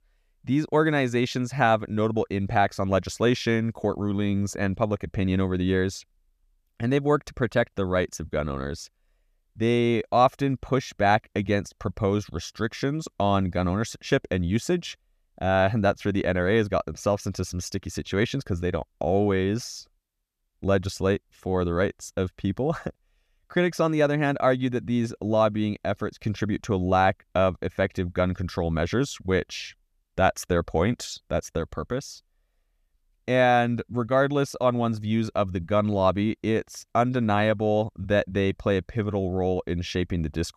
These organizations have notable impacts on legislation, court rulings, and public opinion over the years. And they've worked to protect the rights of gun owners they often push back against proposed restrictions on gun ownership and usage uh, and that's where the nra has got themselves into some sticky situations because they don't always legislate for the rights of people critics on the other hand argue that these lobbying efforts contribute to a lack of effective gun control measures which that's their point that's their purpose and regardless on one's views of the gun lobby, it's undeniable that they play a pivotal role in shaping the